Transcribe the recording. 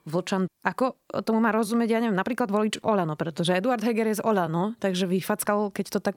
Vlčan. Ako tomu má rozumieť, ja neviem, napríklad volič Olano, pretože Eduard Heger je z Olano, takže vyfackal, keď to